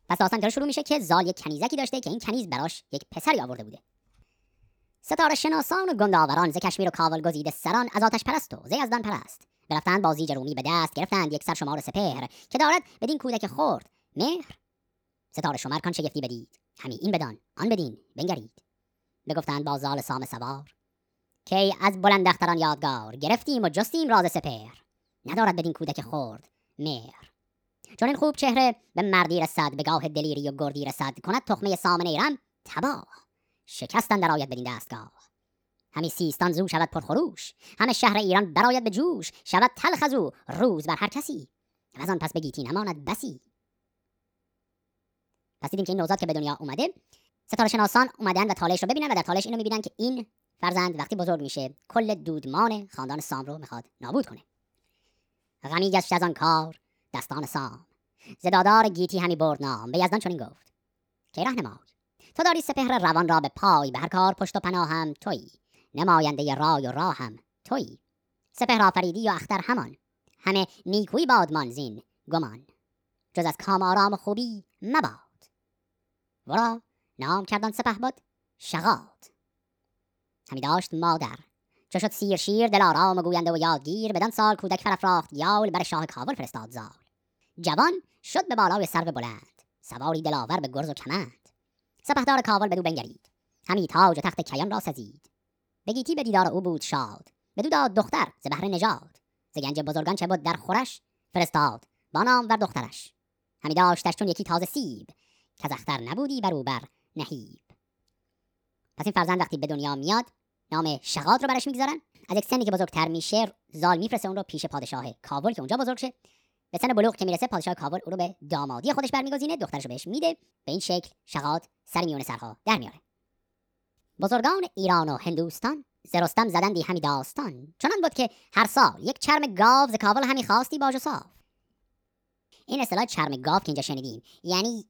پس داستان اینطور شروع میشه که زال یک کنیزکی داشته که این کنیز براش یک پسری آورده بوده ستاره شناسان و گنداوران ز کشمیر و کاول گزیده سران از آتش پرست و زی از دان پرست برفتند با زیج رومی به دست گرفتند یک سر سپهر که دارد بدین کودک خورد مهر ستاره شمرکان شگفتی بدید همین این بدان آن بدین بنگرید بگفتند با زال سام سوار کی از بلندختران یادگار گرفتیم و جستیم راز سپر ندارد بدین کودک خورد میر چون این خوب چهره به مردی رسد به گاه دلیری و گردی رسد کند تخمه سامن ایرم تباه شکستن در آید بدین دستگاه همی سیستان زو شود پرخروش، همه شهر ایران برایت به جوش شود تلخزو روز بر هر کسی، و از آن پس بگیتی نماند بسی. پس دیدیم که این نوزاد که به دنیا اومده، ستاره شناسان اومدن و تالش رو ببینن و در تالش اینو میبینن که این فرزند وقتی بزرگ میشه کل دودمان خاندان سام رو میخواد نابود کنه. غمی از آن کار دستان سام زدادار گیتی همی برد به یزدان چنین گفت کی رهنما تو داری سپهر روان را به پای به هر کار پشت و پناهم توی نماینده رای و راهم توی سپهر را آفریدی و اختر همان همه نیکوی بادمان زین گمان جز از کام آرام و خوبی مبا ورا نام کردن سپه بود شغاد همی داشت مادر چو شد سیر شیر و گوینده و یادگیر بدن سال کودک فرافراخت یال بر شاه کاول فرستاد زال جوان شد به بالای سرو بلند سواری دلاور به گرز و کمند سپهدار کاول به دو بنگرید همی تاج و تخت کیان را سزید بگیتی به دیدار او بود شاد به دودا دختر ز بهر نجاد ز گنج بزرگان چه بود در خورش فرستاد با نام ور دخترش همی داشتش چون یکی تازه سیب کزختر نبودی بر او بر نهیب پس این فرزند وقتی به دنیا میاد نام شقاد رو برش میگذارن از یک سنی که بزرگتر میشه رو زال میفرسته اون رو پیش پادشاه کاول که اونجا بزرگ شه. به سن بلوغ که میرسه پادشاه کاول او رو به دامادی خودش برمیگزینه دخترش رو بهش میده به این شکل شقاد سری میون سرها در میاره بزرگان ایران و هندوستان زرستم زدندی همی داستان چنان بود که هر سال یک چرم گاوز کاول همی خواستی باج و این اصطلاح چرم گاو که اینجا شنیدیم یعنی